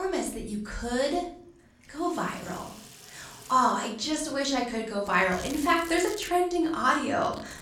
that you could go viral. Oh, I just wish I could go viral. In fact, there's a trending audio